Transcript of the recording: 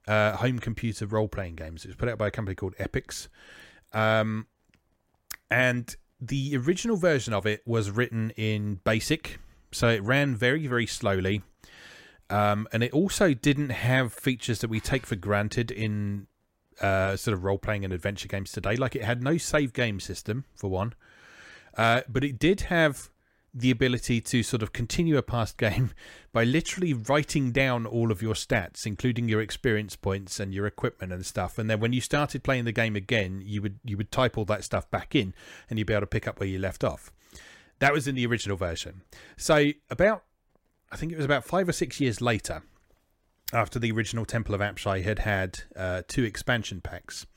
uh, home computer role-playing games it was put out by a company called epics um, and the original version of it was written in basic so it ran very very slowly um, and it also didn't have features that we take for granted in uh, sort of role-playing and adventure games today like it had no save game system for one uh, but it did have the ability to sort of continue a past game by literally writing down all of your stats, including your experience points and your equipment and stuff. And then when you started playing the game again, you would you would type all that stuff back in, and you'd be able to pick up where you left off. That was in the original version. So about I think it was about five or six years later, after the original Temple of Apshai had had uh, two expansion packs.